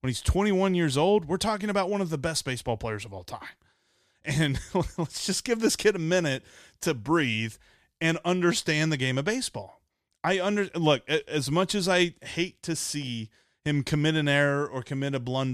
when he's twenty one years old we're talking about one of the best baseball players of all time. and let's just give this kid a minute to breathe and understand the game of baseball i under look as much as i hate to see. Him commit an error or commit a